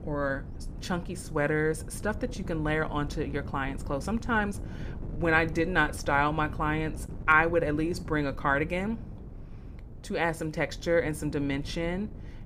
or chunky sweaters, stuff that you can layer onto your client's clothes. Sometimes, when I did not style my clients, I would at least bring a cardigan to add some texture and some dimension